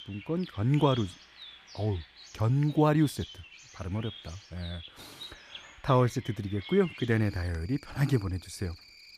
견과류, 어 견과류 세트. 발음 어렵다. 네. 타월 세트 드리겠고요. 그 내내 다이어리 편하게 보내주세요.